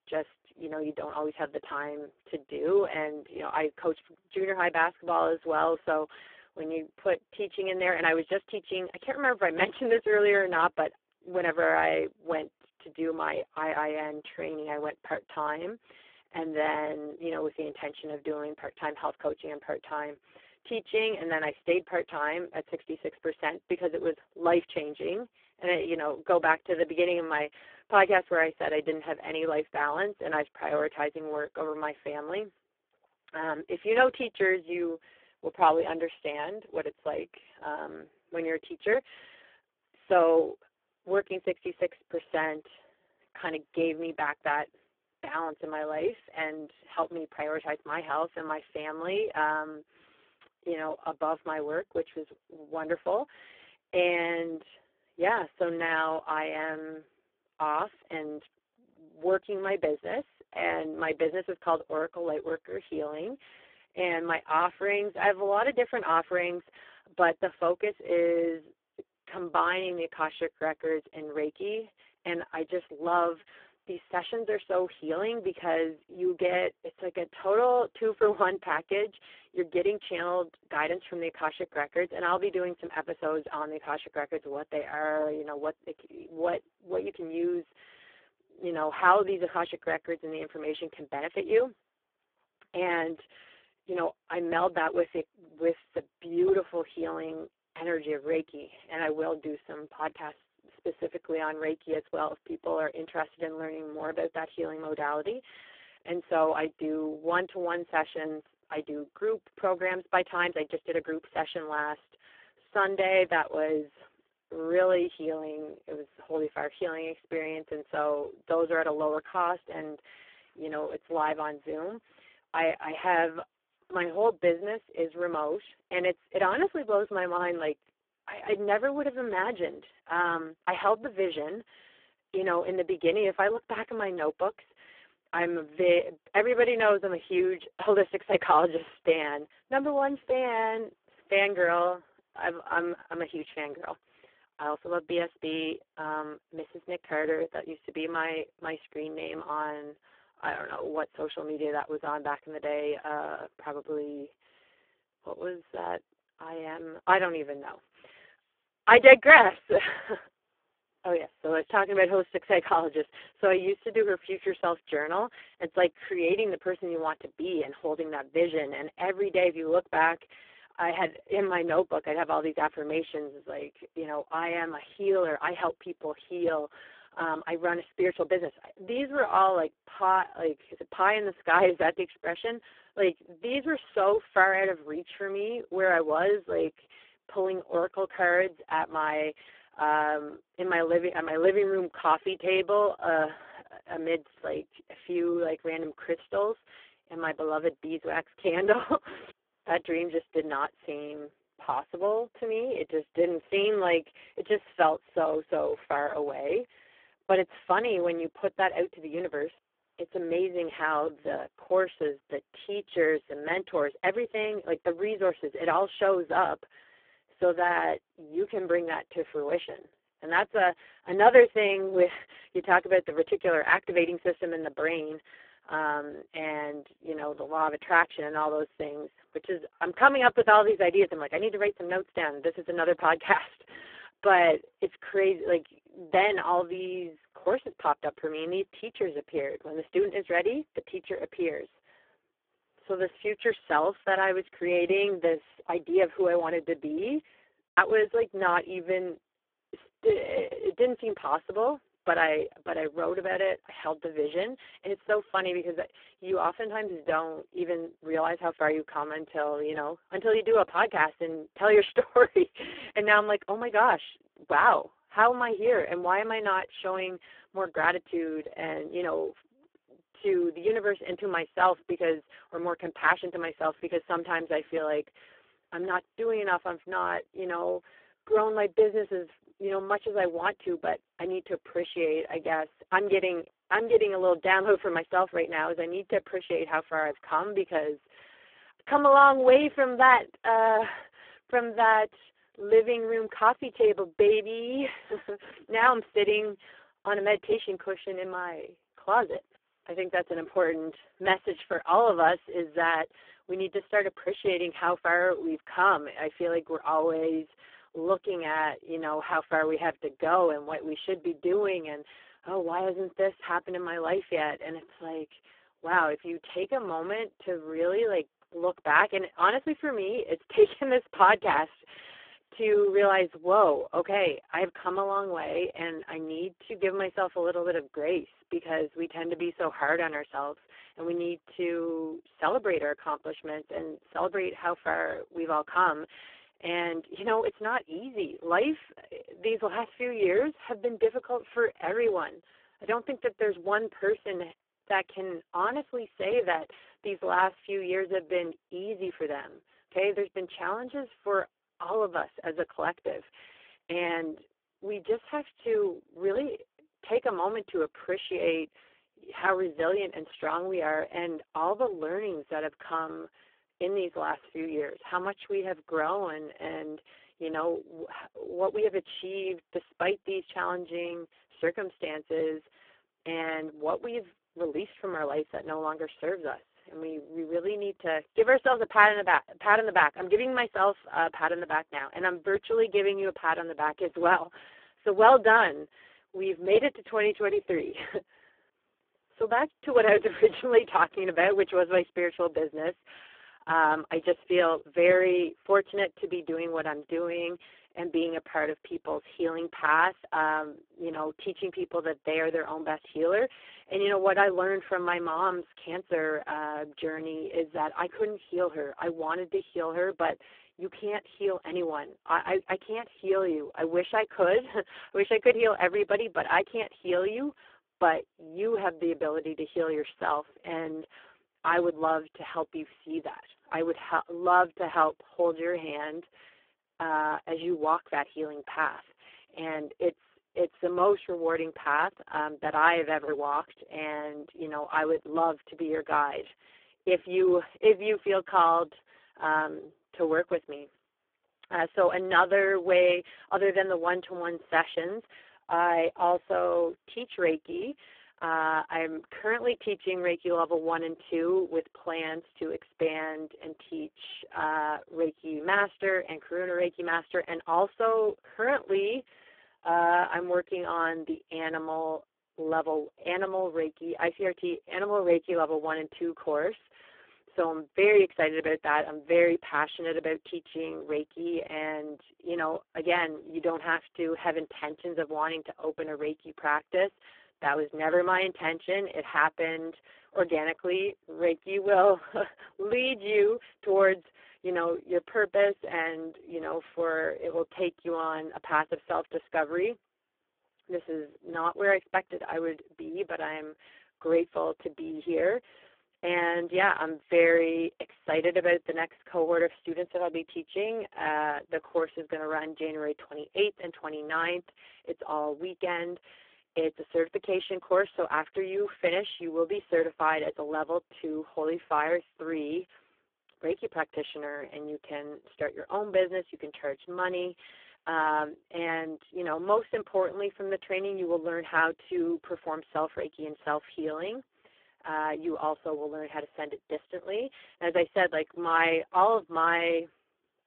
just, you know, you don't always have the time to do. And you know, I coach junior high basketball as well. So when you put teaching in there and I was just teaching, I can't remember if I mentioned this earlier or not, but whenever I went to do my IIN training, I went part-time. And then, you know, with the intention of doing part time health coaching and part time teaching. And then I stayed part time at 66% because it was life changing. And, it, you know, go back to the beginning of my podcast where I said I didn't have any life balance and I was prioritizing work over my family. Um, if you know teachers, you will probably understand what it's like um, when you're a teacher. So working 66% kind of gave me back that. Balance in my life and help me prioritize my health and my family, um, you know, above my work, which was wonderful. And yeah, so now I am off and working my business. And my business is called Oracle Lightworker Healing. And my offerings—I have a lot of different offerings, but the focus is combining the Akashic records and Reiki. And I just love. These sessions are so healing because you get it's like a total two for one package. You're getting channeled guidance from the Akashic Records, and I'll be doing some episodes on the Akashic Records, what they are, you know, what they, what what you can use, you know, how these Akashic records and the information can benefit you, and you know, I meld that with it with the beautiful healing energy of reiki and I will do some podcasts specifically on reiki as well if people are interested in learning more about that healing modality and so I do one to one sessions I do group programs by times I just did a group session last Sunday that was really healing it was a holy fire healing experience and so those are at a lower cost and you know it's live on Zoom I I have my whole business is remote and it's it honestly blows my mind like I, I never would have imagined. Um I held the vision, you know, in the beginning. If I look back in my notebooks, I'm a a, vi- everybody knows I'm a huge holistic psychologist stan. Number one fan, fangirl. I've I'm I'm a huge fangirl. I also love BSB. Um, Mrs. Nick Carter, that used to be my my screen name on i don't know what social media that was on back in the day uh probably what was that i am i don't even know i digress oh yes so i was talking about holistic psychologist so i used to do her future self journal it's like creating the person you want to be and holding that vision and every day if you look back I had in my notebook. I'd have all these affirmations, like you know, I am a healer. I help people heal. Um, I run a spiritual business. These were all like pot, like is a pie in the sky. Is that the expression? Like these were so far out of reach for me, where I was like pulling oracle cards at my um, in my living at my living room coffee table, uh, amidst like a few like random crystals and my beloved beeswax candle. that dream just did not seem possible to me it just didn't seem like it just felt so so far away but it's funny when you put that out to the universe it's amazing how the courses the teachers the mentors everything like the resources it all shows up so that you can bring that to fruition and that's a, another thing where you talk about the reticular activating system in the brain um and you know the law of attraction and all those things which is i'm coming up with all these ideas i'm like i need to write some notes down this is another podcast but it's crazy like then all these courses popped up for me and these teachers appeared when the student is ready the teacher appears so this future self that i was creating this idea of who i wanted to be that was like not even st- it didn't seem possible but i but i wrote about it i held the vision and it's so funny because you oftentimes don't even realize how far you come until you know until you do a podcast and tell your story and now i'm like oh my gosh wow how am i here and why am i not showing more gratitude and you know to the universe and to myself because or more compassion to myself because sometimes i feel like i'm not doing enough i'm not you know grown my business as you know much as i want to but i need to appreciate i guess i'm getting i'm getting a little download for myself right now is i need to appreciate how far i've come because I've come a long way from that uh from that living room coffee table baby now i'm sitting on a meditation cushion in my closet I think that's an important message for all of us is that we need to start appreciating how far we've come. I feel like we're always looking at, you know, how far we have to go and what we should be doing and, oh, why hasn't this happened in my life yet? And it's like, wow, if you take a moment to really like look back, and honestly, for me, it's taken this podcast. To realize, whoa, okay, I've come a long way and I need to give myself a little bit of grace because we tend to be so hard on ourselves and we need to celebrate our accomplishments and celebrate how far we've all come. And, you know, it's not easy. Life, these last few years have been difficult for everyone. I don't think that there's one person that can honestly say that these last few years have been easy for them. Okay, there's been challenges for all of us as a collective and we just have to really take a moment to appreciate how resilient and strong we are and all the learnings that have come in these last few years how much we have grown and you know what we have achieved despite these challenging circumstances and what we've released from our life that no longer serves us and we we really need to give ourselves a pat in the back a pat on the back i'm giving myself a pat in the back now and i'm virtually giving you a pat on the back as well so well done we've made it to 2023 so back to what i was originally talking about which was my spiritual business um, i just feel very fortunate to be doing what i'm doing and being a part of people's healing path um, you know teaching people that they're their own best healer and you know what i learned from my mom's cancer uh, journey is that i couldn't heal her i wanted to heal her but you can't heal anyone i, I-, I can't heal you i wish i could i wish i could heal everybody but i can't heal you but you have the ability to heal yourself and I would love to help you see that. I would ha- love to help hold your hand uh, as you walk that healing path, and it's it's the most rewarding path um, that I have ever walked. And you know, I would love to be your guide if you if you feel called um, to work with me. Uh, so another way, other than the one to one sessions, I also teach Reiki. Uh, i'm currently teaching reiki level one and two with plans to expand and teach uh, reiki master and karuna reiki master and also currently uh, i'm working on the animal level animal reiki icrt animal reiki level one and two course so i'm very excited about that i'm very passionate about teaching reiki and you know again you don't have to have intentions of wanting to open a reiki practice that was never my intention it happened organically reiki will lead you towards you know your purpose and you know for it will take you on a path of self-discovery this is not where i expected i would be but i'm grateful to be here and yeah i'm very excited about the next cohort of students that i'll be teaching uh, the course is going to run january 28th and 29th it's all weekend it's a certification course. So after you finish, you will be certified as a level two Holy Fire three Reiki practitioner, and you can start your own business. You can charge money. Um, and, you know, most importantly from the training, you will learn how to perform self Reiki and self healing. Uh, you also will learn how to send it distantly. And as I said, like my, all of my